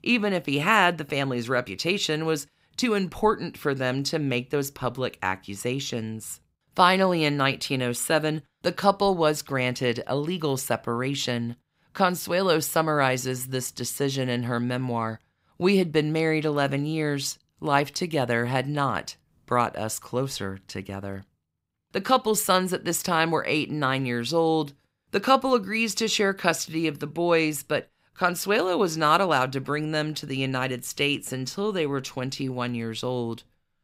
even if he had, the family's reputation was too important for them to make those public accusations. Finally, in 1907, the couple was granted a legal separation. Consuelo summarizes this decision in her memoir. We had been married 11 years. Life together had not brought us closer together. The couple's sons at this time were eight and nine years old. The couple agrees to share custody of the boys, but Consuelo was not allowed to bring them to the United States until they were 21 years old.